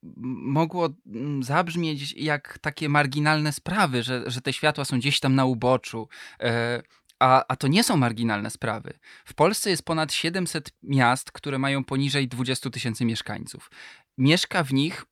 mogło zabrzmieć jak takie marginalne sprawy, że, że te światła są gdzieś tam na uboczu. A, a to nie są marginalne sprawy. W Polsce jest ponad 700 miast, które mają poniżej 20 tysięcy mieszkańców. Mieszka w nich